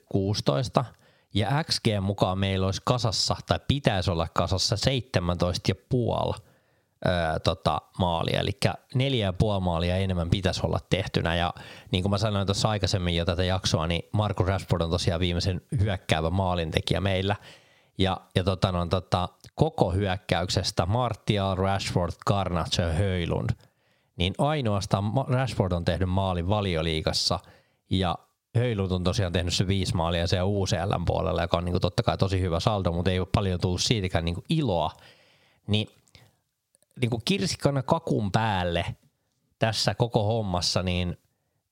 16 ja XG mukaan meillä olisi kasassa tai pitäisi olla kasassa 17,5 maalia. Eli 4,5 maalia enemmän pitäisi olla tehtynä. Ja niin kuin mä sanoin tuossa aikaisemmin jo tätä jaksoa, niin Markus Rashford on tosiaan viimeisen hyökkäävän maalintekijä meillä. Ja, ja tota, no, tota, koko hyökkäyksestä Martial Rashford, Garnacho ja Höylund. Niin ainoastaan Rashford on tehnyt maalin valioliigassa ja Höyluut on tosiaan tehnyt se viisi maalia sen UCL-puolella, joka on niin kuin totta kai tosi hyvä saldo, mutta ei ole paljon tullut siitäkään niin kuin iloa, niin, niin kirsikkona kakun päälle tässä koko hommassa, niin